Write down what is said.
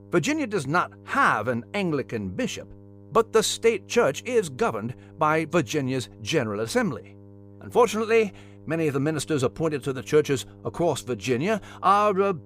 Virginia does not have an Anglican bishop, but the state church is governed by Virginia's General Assembly. Unfortunately, many of the ministers appointed to the churches across Virginia are uh,